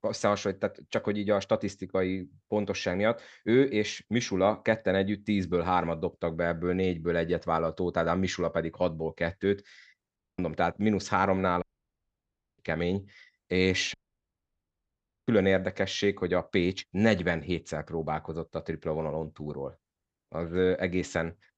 tehát csak hogy így a statisztikai pontosság miatt. Ő, és Misula ketten együtt, tízből at dobtak be ebből, négyből egyet vállal Ádám, Misula pedig 6-ból kettőt, mondom, tehát mínusz háromnál nál kemény, és külön érdekesség, hogy a Pécs 47-szer próbálkozott a triple vonalon túlról. Az egészen.